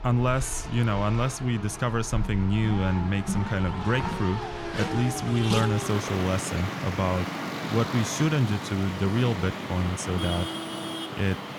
unless, you know, unless we discover something new and make some kind of breakthrough, at least we learn a social lesson about what we shouldn't do to the real Bitcoin so that it